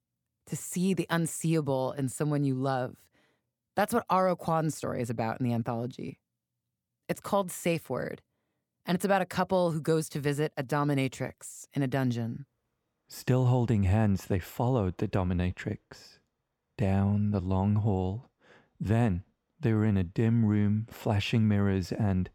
to see the unseeable in someone you love. That's what Aro Kwan's story is about in the anthology. It's called Safe Word, and it's about a couple who goes to visit a dominatrix in a dungeon. Still holding hands, they followed the dominatrix down the long hall. Then they were in a dim room, flashing mirrors and